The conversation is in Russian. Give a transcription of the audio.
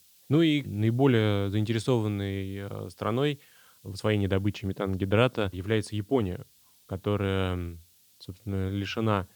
Ну и наиболее заинтересованной страной в своей недобыче метангидрата является Япония, которая, собственно, лишена